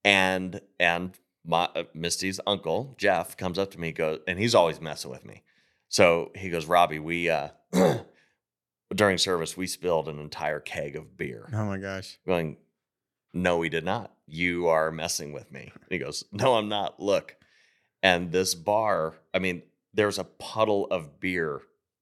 and and my, uh, Misty's uncle Jeff comes up to me, goes, and he's always messing with me. So he goes, "Robbie, we uh, during service we spilled an entire keg of beer." Oh my gosh! Going. No, he did not. You are messing with me. And he goes, No, I'm not. Look. And this bar, I mean, there's a puddle of beer